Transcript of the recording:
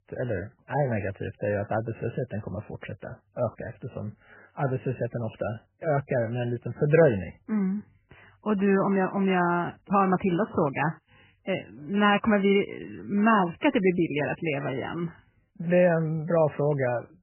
eller är, negativt är ju att arbetslösheten kommer fortsätta öka eftersom arbetslösheten ofta ökar med en liten fördröjning. Mm. Och du, Om jag, om jag tar Matildas fråga, när kommer vi märka att det blir billigare att leva igen? Det är en bra fråga.